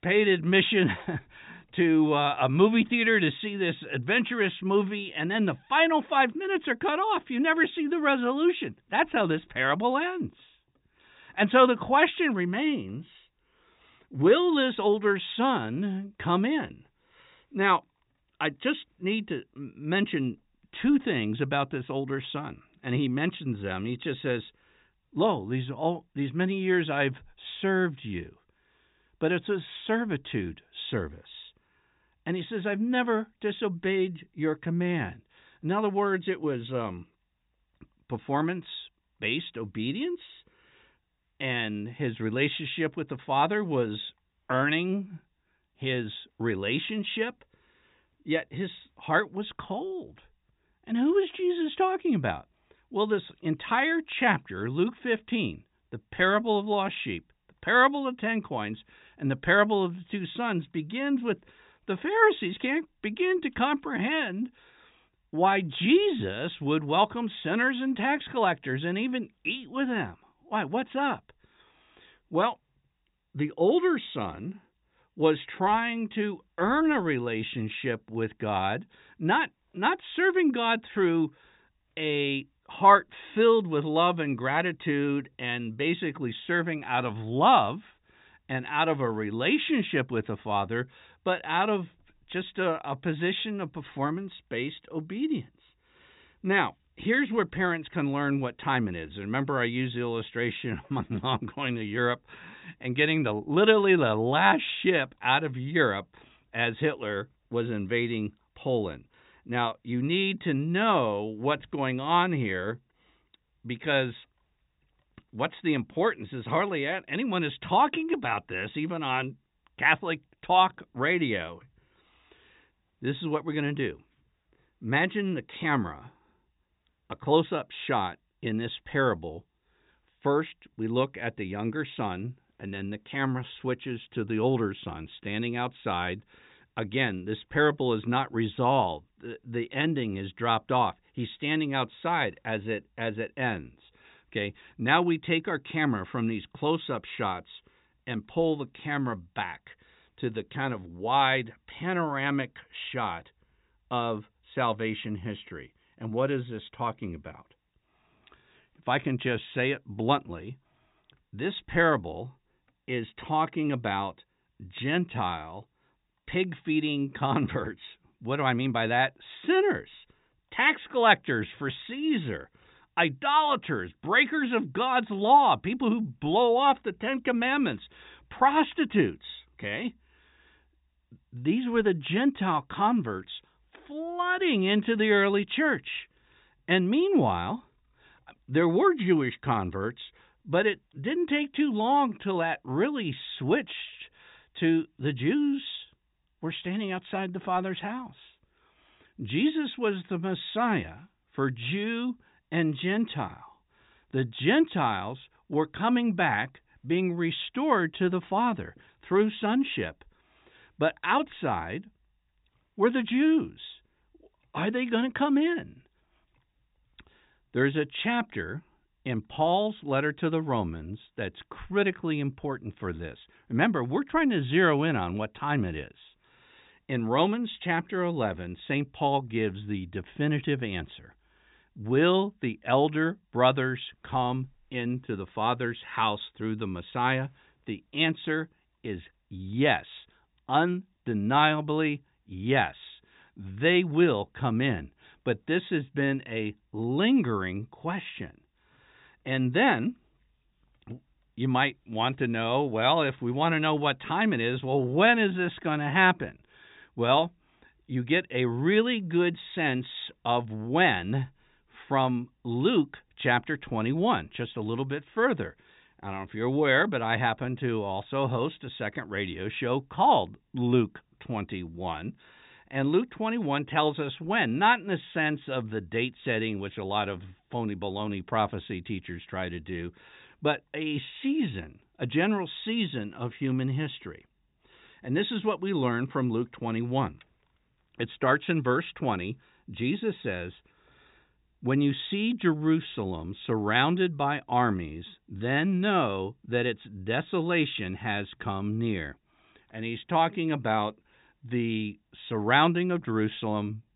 paid admission to a movie theater to see this adventurous movie and then the final 5 minutes are cut off. You never see the resolution. That's how this parable ends. And so the question remains, will this older son come in? Now, I just need to mention two things about this older son, and he mentions them. He just says, "Lo, these all these many years I've served you." But it's a servitude service. And he says, I've never disobeyed your command. In other words, it was um, performance based obedience. And his relationship with the Father was earning his relationship, yet his heart was cold. And who was Jesus talking about? Well, this entire chapter, Luke 15, the parable of lost sheep parable of ten coins and the parable of the two sons begins with the pharisees can't begin to comprehend why jesus would welcome sinners and tax collectors and even eat with them why what's up well the older son was trying to earn a relationship with god not not serving god through a Heart filled with love and gratitude, and basically serving out of love and out of a relationship with the father, but out of just a, a position of performance based obedience. Now, here's where parents can learn what time it is. Remember, I used the illustration of my mom going to Europe and getting the literally the last ship out of Europe as Hitler was invading Poland. Now, you need to know what's going on here because what's the importance is hardly anyone is talking about this, even on Catholic talk radio. This is what we're going to do. Imagine the camera, a close up shot in this parable. First, we look at the younger son, and then the camera switches to the older son standing outside. Again, this parable is not resolved. The, the ending is dropped off. He's standing outside as it as it ends. Okay. Now we take our camera from these close-up shots and pull the camera back to the kind of wide panoramic shot of salvation history. And what is this talking about? If I can just say it bluntly, this parable is talking about Gentile pig feeding converts what do i mean by that sinners tax collectors for caesar idolaters breakers of god's law people who blow off the 10 commandments prostitutes okay these were the gentile converts flooding into the early church and meanwhile there were jewish converts but it didn't take too long till that really switched to the jews we're standing outside the Father's house. Jesus was the Messiah for Jew and Gentile. The Gentiles were coming back, being restored to the Father through sonship. But outside were the Jews. Are they going to come in? There's a chapter in Paul's letter to the Romans that's critically important for this. Remember, we're trying to zero in on what time it is. In Romans chapter 11, St. Paul gives the definitive answer. Will the elder brothers come into the Father's house through the Messiah? The answer is yes, undeniably yes. They will come in. But this has been a lingering question. And then you might want to know well, if we want to know what time it is, well, when is this going to happen? Well, you get a really good sense of when from Luke chapter 21, just a little bit further. I don't know if you're aware, but I happen to also host a second radio show called Luke 21. And Luke 21 tells us when, not in the sense of the date setting, which a lot of phony baloney prophecy teachers try to do, but a season, a general season of human history. And this is what we learn from Luke 21. It starts in verse 20. Jesus says, When you see Jerusalem surrounded by armies, then know that its desolation has come near. And he's talking about the surrounding of Jerusalem